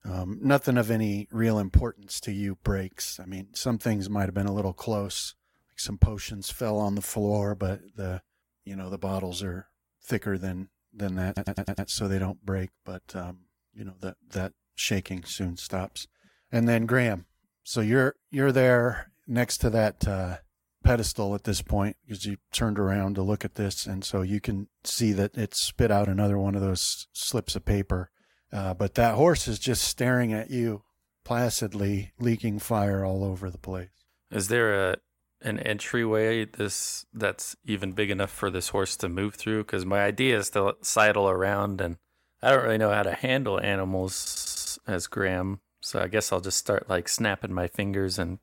um nothing of any real importance to you breaks. I mean, some things might have been a little close, like some potions fell on the floor, but the you know the bottles are thicker than than that, so they don't break, but um you know that that shaking soon stops and then Graham, so you're you're there next to that uh pedestal at this point because you turned around to look at this and so you can see that it spit out another one of those slips of paper uh, but that horse is just staring at you placidly leaking fire all over the place is there a an entryway this that's even big enough for this horse to move through because my idea is to sidle around and i don't really know how to handle animals as gram so i guess i'll just start like snapping my fingers and